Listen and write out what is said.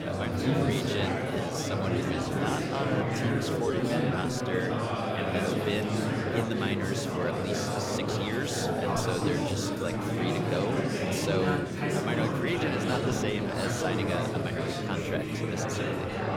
a minor league free agent is someone who is not on a team's 40 man roster and has been in the minors for at least six years. And so they're just like free to go. And so a minor league free agent is not the same as signing a, a minor league contract necessarily. There are